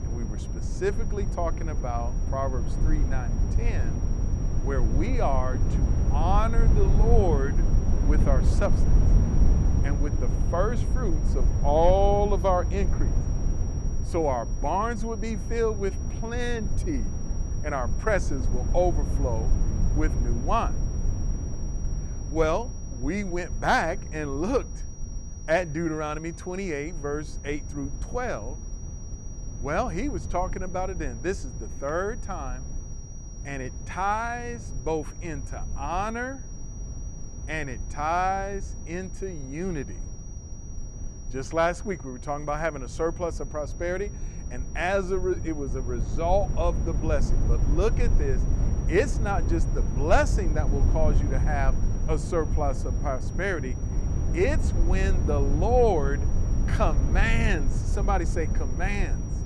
And we were specifically talking about Proverbs 3 9 and 10, where we are to honor the Lord with our substance and with the first fruits of all of our increase. So our barns would be filled with plenty and our presses will overflow with new wine. Well, we went back and looked. At Deuteronomy 28, verse 8 through 12, well, he was talking about it then. This is the third time, and it ties both into honor, and it ties into unity. Just last week, we were talking about having a surplus of prosperity, and as it was a result of the blessing. But look at this; it's not just the blessing that will cause you to have a surplus of prosperity. It's when the Lord commands. Somebody say commands.